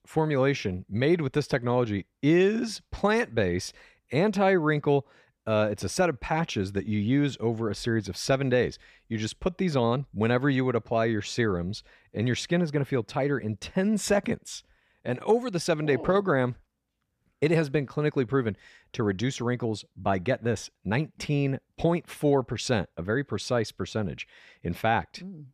formulation made with this technology is plant based, anti wrinkle. Uh, it's a set of patches that you use over a series of seven days you just put these on whenever you would apply your serums and your skin is going to feel tighter in 10 seconds and over the seven day program it has been clinically proven to reduce wrinkles by get this 19.4% a very precise percentage in fact mm.